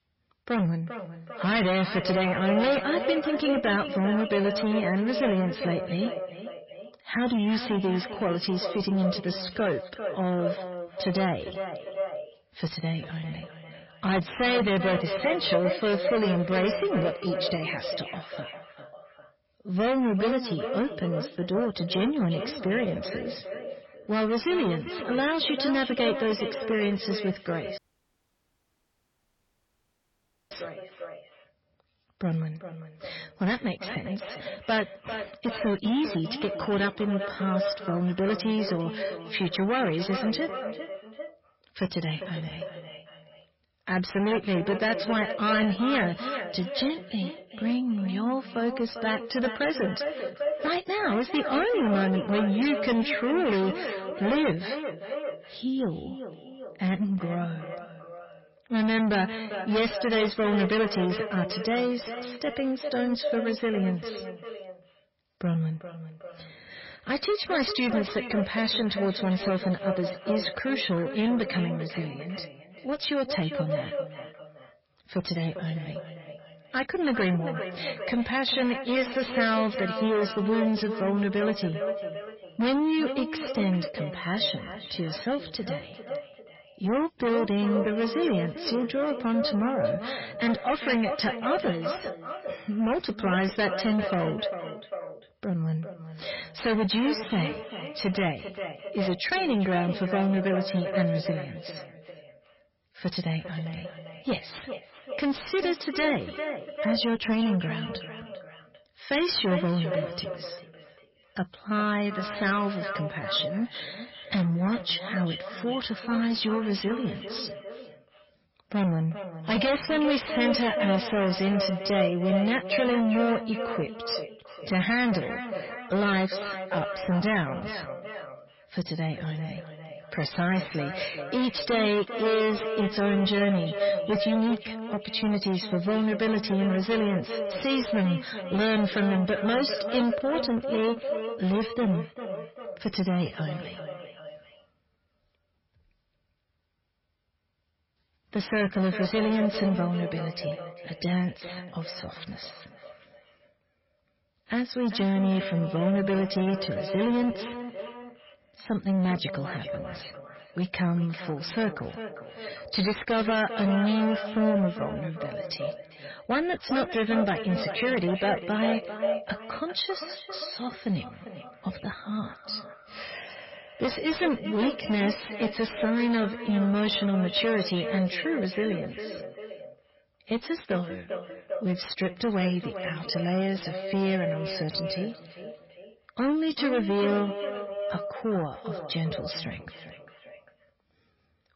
Bronwyn. Hi there for today only. I've been thinking about vulnerability and resilience lately. How do you see these qualities fitting into the scope of today for today only? I'd say they're both essential for fully embracing what each day has to offer. Vulnerability opens the door to genuine experiences, while resilience allows you to navigate those experiences with grace. Bronwyn, well, that makes sense, but it's so easy to get caught up in past vulnerabilities or future worries, isn't it? For today only. Absolutely, but that's why I'm here to gently bring your focus back to the present. Right now is the only moment where you can truly live, heal, and grow. Remember, yesterday's vulnerabilities are today's stepping stones for resilience. Bronwyn, I teach my students that compassion towards oneself and others is crucial in becoming resilient. What's your take on that? For today only. I couldn't agree more. Compassion is the salve that heals the wounds of vulnerability. When you extend compassion to yourself today, you're building the resilience you'll draw upon tomorrow, and offering it to others multiplies that tenfold. Bronwyn, so would you say today is a training ground for vulnerability and resilience? For today only. Yes. Consider today. As your training ground. Face your vulnerabilities. Apply the salve of compassion and watch how it fortifies your resilience. Bronwyn, I guess when we centre ourselves in today, we're naturally more equipped to handle life's ups and downs for today only. Precisely. Each day is its own journey with unique opportunities for vulnerability and resilience. Seize them, learn from them, but most importantly, live them for today only. The Circle of Resilience and Vulnerability A Dance of Softness. As we journey from vulnerability to resilience, Something magical happens. We come full circle to discover a new form of vulnerability, one that's not driven by insecurity but by a conscious softening of the heart. This isn't weakness, it's a sign of emotional maturity and true resilience. It's as though we've stripped away the outer layers of fear and uncertainty only to reveal a core of gentle strength